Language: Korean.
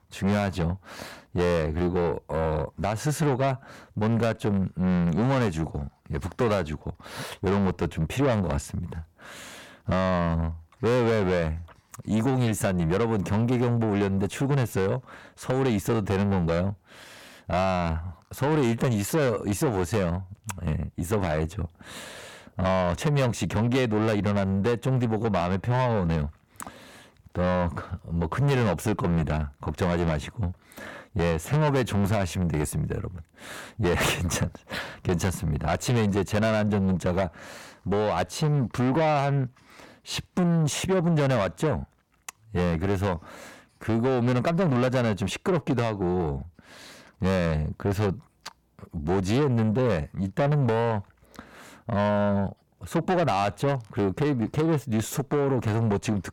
중요하죠. 예. 그리고, 어, 나 스스로가 뭔가 좀, 음, 응원해주고, 예, 북돋아주고, 이런 것도 좀 필요한 것 같습니다. 어, 왜, 왜, 왜? 2014님, 여러분 경계경보 올렸는데 출근했어요? 서울에 있어도 되는 건가요? 아, 서울에 일단 있어, 있어 보세요. 예. 있어 봐야죠. 어, 최미영 씨, 경계에 놀라 일어났는데 쫑디 보고 마음에 평화가 오네요. 어, 뭐 큰일은 없을 겁니다 걱정하지 마시고 예 생업에 종사하시면 되겠습니다 여러분 예 괜찮, 괜찮습니다 아침에 이제 재난안전 문자가 뭐 아침 불과 한 10분 10여분 전에 왔죠 예 그래서 그거 오면 깜짝 놀라잖아요 좀 시끄럽기도 하고 예 그래서 뭐지 했는데 일단은 뭐 어. 속보가 나왔죠. 그리고 KBS 뉴스 속보로 계속 뭐 지금